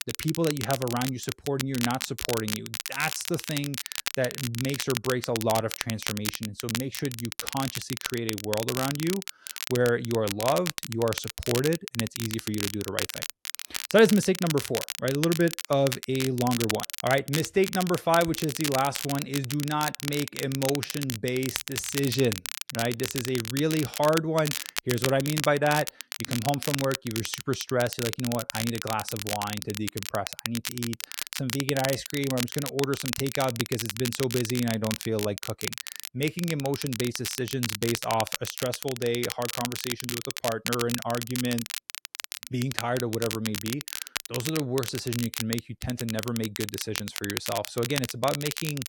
the people that you have around you supporting you or not supporting you, that's the thing that makes or breaks a lot of transformation. And so make sure you consciously create a world around you where you are loved, you are supported, and it's easy for you to do the right thing. So that is mistake number four, right? A little bit of a longer one. All right. Mistake number five, which is the last one, is do not make emotion-based decisions. Right? This is a really hard one. Here's what I mean by that. You come home from work, you're super stressed. You're like, you know what? I need a glass of wine to decompress. I need to eat some vegan ice cream, or I'm just going to order some takeout because it's been so busy and I don't feel like cooking. Making emotion based decisions based off a stressful day, hard conversations with a partner, an argument, being tired, or whatever it may be, those are the worst decisions you can make. You tend to never make good decisions for yourself. So, again, it's about making